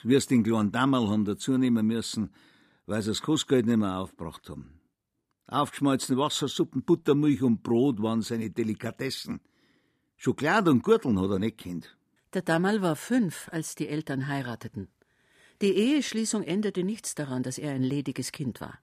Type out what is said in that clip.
wirst den kleinen Dammerl haben dazu nehmen müssen, weil es das Kostgeld nicht mehr aufgebracht haben. Aufgeschmolzene Wassersuppen, Buttermilch und Brot waren seine Delikatessen. Schokolade und Gürteln hat er nicht gekannt. Der Damal war fünf, als die Eltern heirateten. Die Eheschließung änderte nichts daran, dass er ein lediges Kind war.